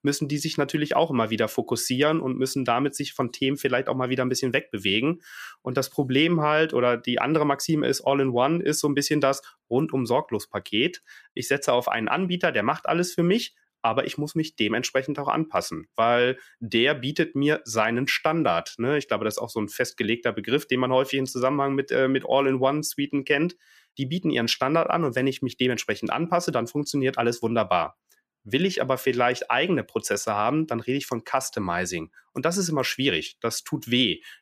müssen die sich natürlich auch immer wieder fokussieren und müssen damit sich von Themen vielleicht auch mal wieder ein bisschen wegbewegen und das Problem halt oder die andere Maxime ist All in One ist so ein bisschen das rundum sorglos Paket. Ich setze auf einen Anbieter, der macht alles für mich. Aber ich muss mich dementsprechend auch anpassen, weil der bietet mir seinen Standard. Ich glaube, das ist auch so ein festgelegter Begriff, den man häufig im Zusammenhang mit, mit All-in-One-Suiten kennt. Die bieten ihren Standard an und wenn ich mich dementsprechend anpasse, dann funktioniert alles wunderbar. Will ich aber vielleicht eigene Prozesse haben, dann rede ich von Customizing. Und das ist immer schwierig, das tut weh.